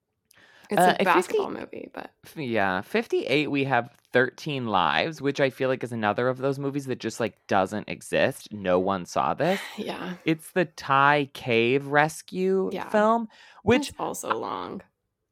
okay. it's uh, a basketball 50, movie but yeah 58 we have 13 lives which i feel like is another of those movies that just like doesn't exist no one saw this yeah it's the thai cave rescue yeah. film which That's also I- long